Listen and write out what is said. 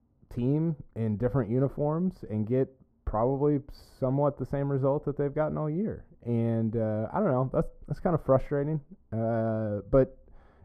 team in different uniforms and get probably somewhat the same result that they've gotten all year. And uh, I don't know, that's that's kind of frustrating. Uh, but